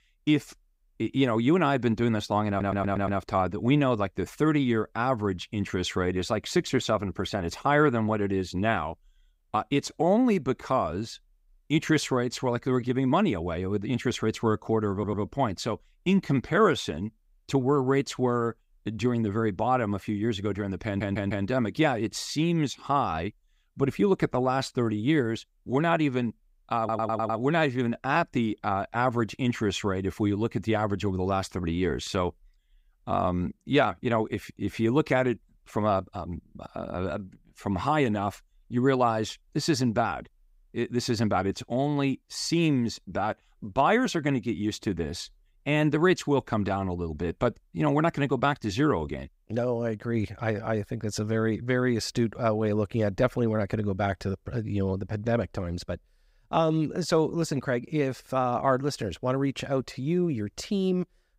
if you know, you and I have been doing this long enough, Todd, that we know like the thirty-year average interest rate is like six or seven percent. It's higher than what it is now. Uh, it's only because interest rates were like they were giving money away. or The interest rates were a quarter of a point. So in comparison to where rates were during the very bottom a few years ago during the pandemic, yeah, it seems high. But if you look at the last thirty years, we're not even. Uh, we're not even at the uh, average interest rate if we look at the average over the last 30 years so um, yeah you know if if you look at it from a, a, a, a from high enough you realize this isn't bad it, this isn't bad it's only seems bad buyers are going to get used to this and the rates will come down a little bit but you know we're not going to go back to zero again no I agree I, I think that's a very very astute uh, way of looking at it. definitely we're not going to go back to the, you know the pandemic times but um, so, listen, Craig. If uh, our listeners want to reach out to you, your team,